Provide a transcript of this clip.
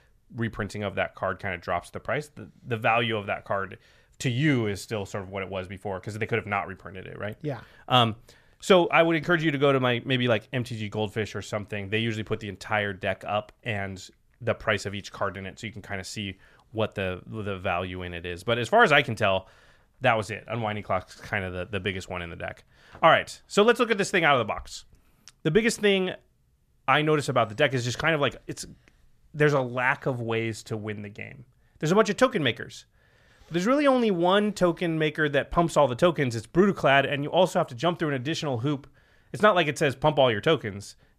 reprinting of that card kind of drops the price, the the value of that card to you is still sort of what it was before because they could have not reprinted it, right? Yeah. Um, so I would encourage you to go to my maybe like MTG Goldfish or something. They usually put the entire deck up and the price of each card in it. So you can kind of see what the the value in it is. But as far as I can tell, that was it. Unwinding clock's kind of the, the biggest one in the deck. All right. So let's look at this thing out of the box. The biggest thing I notice about the deck is just kind of like it's there's a lack of ways to win the game. There's a bunch of token makers. There's really only one token maker that pumps all the tokens. It's Brutoclad, and you also have to jump through an additional hoop. It's not like it says pump all your tokens.